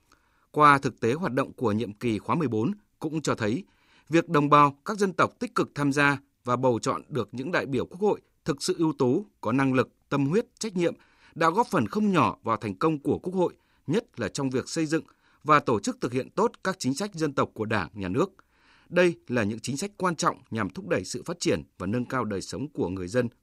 Qua thực tế hoạt động của nhiệm kỳ khóa 14 cũng cho thấy Việc đồng bào các dân tộc tích cực tham gia và bầu chọn được những đại biểu quốc hội thực sự ưu tú, có năng lực, tâm huyết, trách nhiệm đã góp phần không nhỏ vào thành công của quốc hội, nhất là trong việc xây dựng và tổ chức thực hiện tốt các chính sách dân tộc của Đảng, nhà nước. Đây là những chính sách quan trọng nhằm thúc đẩy sự phát triển và nâng cao đời sống của người dân